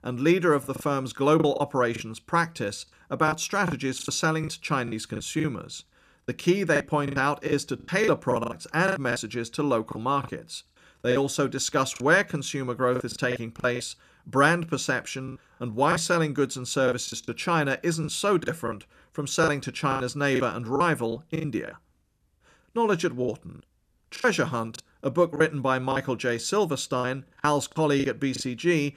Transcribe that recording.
and leader of the firm's global operations practice about strategies for selling to chinese consumers the key they point out is to tailor products and messages to local markets they also discuss where consumer growth is taking place brand perception, and why selling goods and services to China isn't so different from selling to China's neighbour and rival, India. Knowledge at Wharton. Treasure Hunt, a book written by Michael J. Silverstein, Hal's colleague at BCG,